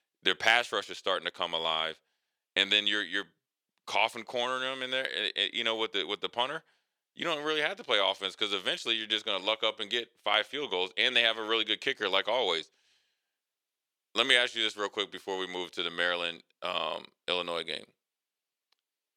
Their pass rush is starting to come alive, and then you're you're coughing cornering them in there. And, and, you know, with the with the punter, you don't really have to play offense because eventually you're just gonna luck up and get five field goals. And they have a really good kicker, like always. Let me ask you this real quick before we move to the Maryland um, Illinois game.